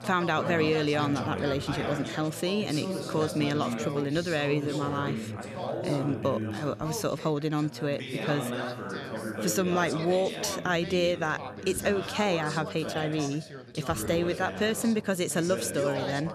found out very early on that that relationship wasn't healthy, and it mm. caused me a lot of trouble in other areas of my life. Um, but I, I was sort of holding on to it because for some like warped idea that it's okay i have hiv if i stay with that person because it's a love story then